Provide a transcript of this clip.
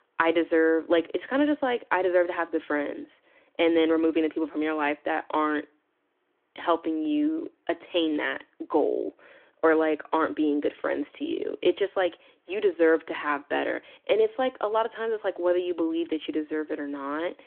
I deserve, like, it's kind of just like, I deserve to have good friends. And then removing the people from your life that aren't helping you attain that goal. Or, like, aren't being good friends to you. It's just like you deserve to have better. And it's like a lot of times it's like whether you believe that you deserve it or not,